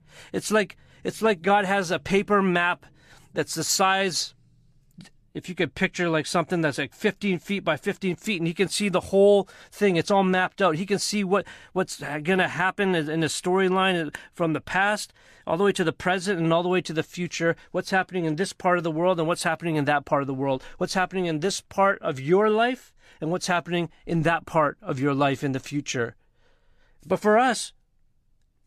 it's like it's like god has a paper map that's the size if you could picture like something that's like 15 feet by 15 feet and he can see the whole thing it's all mapped out he can see what, what's gonna happen in the storyline from the past all the way to the present and all the way to the future what's happening in this part of the world and what's happening in that part of the world what's happening in this part of your life and what's happening in that part of your life in the future but for us